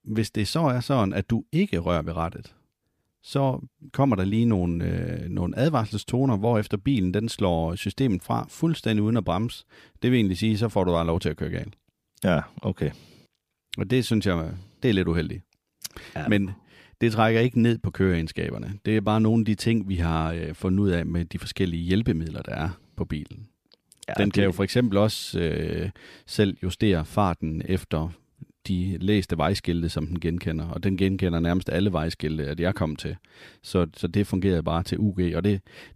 øh, hvis det så er sådan at du ikke rører ved rettet så kommer der lige nogle, øh, nogle advarselstoner, hvor efter bilen den slår systemet fra fuldstændig uden at bremse. Det vil egentlig sige, at så får du bare lov til at køre galt. Ja, okay. Og det synes jeg, det er lidt uheldigt. Ja. Men det trækker ikke ned på køreegenskaberne. Det er bare nogle af de ting, vi har øh, fundet ud af med de forskellige hjælpemidler, der er på bilen. Ja, den okay. kan jo for eksempel også øh, selv justere farten efter de læste vejskilte som den genkender og den genkender nærmest alle vejskilte at jeg er kommet til. Så, så det fungerer bare til UG og det